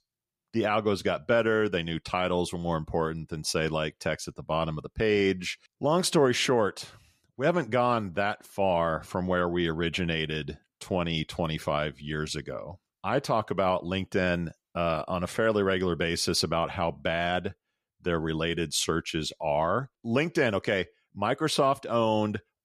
The algos got better. They knew titles were more important than, say, like text at the bottom of the page. Long story short, we haven't gone that far from where we originated 20, 25 years ago. I talk about LinkedIn uh, on a fairly regular basis about how bad their related searches are. LinkedIn, okay, Microsoft owned,